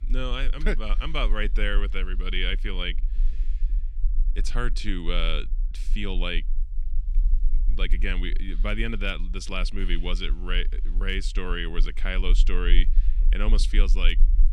no, I, I'm about I'm about right there with everybody. I feel like it's hard to. uh Feel like, like again, we by the end of that, this last movie, was it Ray's story or was it Kylo's story? It almost feels like